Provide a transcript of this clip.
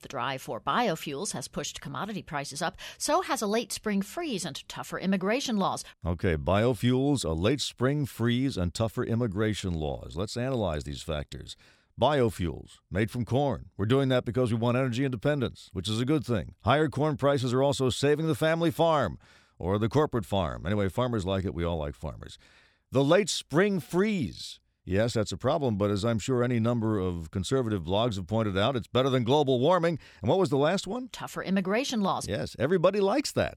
the drive for biofuels has pushed commodity prices up, so has a late spring freeze and tougher immigration laws. okay, biofuels, a late spring freeze and tougher immigration laws. let's analyze these factors. biofuels, made from corn. we're doing that because we want energy independence, which is a good thing. higher corn prices are also saving the family farm, or the corporate farm. anyway, farmers like it. we all like farmers. The late spring freeze. Yes, that's a problem, but as I'm sure any number of conservative blogs have pointed out, it's better than global warming. And what was the last one? Tougher immigration laws. Yes, everybody likes